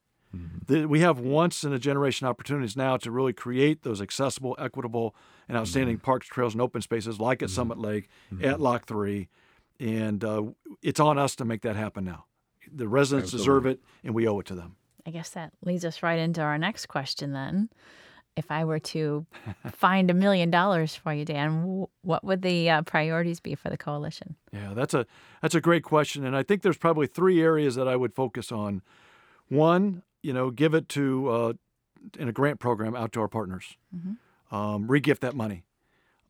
Mm-hmm. We have once in a generation opportunities now to really create those accessible, equitable, and outstanding mm-hmm. parks, trails, and open spaces like mm-hmm. at Summit Lake, mm-hmm. at Lock Three. And uh, it's on us to make that happen now. The residents Absolutely. deserve it, and we owe it to them. I guess that leads us right into our next question then. If I were to find a million dollars for you, Dan, what would the uh, priorities be for the coalition? Yeah, that's a, that's a great question. And I think there's probably three areas that I would focus on. One, you know, give it to uh, in a grant program out to our partners. Mm-hmm. Um, re-gift that money